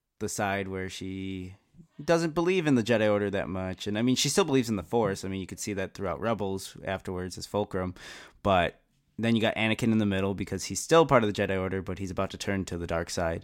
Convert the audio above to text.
the side where she doesn't believe in the jedi order that much and i mean she still believes in the force i mean you could see that throughout rebels afterwards as fulcrum but then you got anakin in the middle because he's still part of the jedi order but he's about to turn to the dark side